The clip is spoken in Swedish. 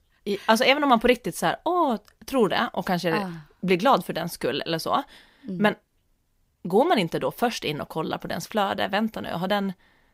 även om man på riktigt så här, åh, tror det. Och kanske ah. blir glad för den skull eller så. Mm. Men... Går man inte då först in och kollar på dens flöde, vänta nu, har den,